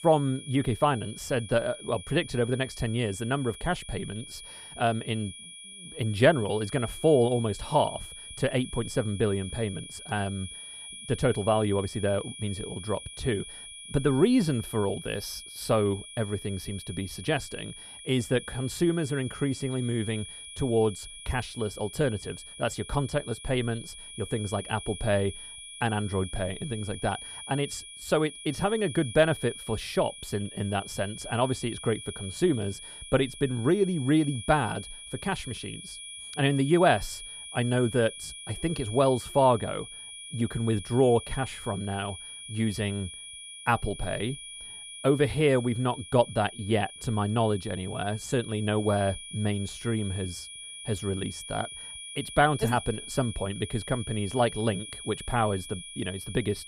from UK Finance said. That, well, predicted over the next ten years, the number of cash payments um, in in general is going to fall almost half to 8.7 billion payments. Um, the total value, obviously, there means it will drop too. But the reason for all this, so everything seems to be suggesting, is that consumers are increasingly moving towards cashless alternatives. That's your contactless payments, your things like Apple Pay. And Android Pay and things like that, and it's so it's it's having a good benefit for shops in in that sense, and obviously it's great for consumers, but it's been really really bad for cash machines. And in the US, I know that I think it's Wells Fargo you can withdraw cash from now using Apple Pay. Over here, we've not got that yet, to my knowledge, anywhere. Certainly, nowhere mainstream has has released that it's bound to happen at some point because companies like link which powers the you know it's the biggest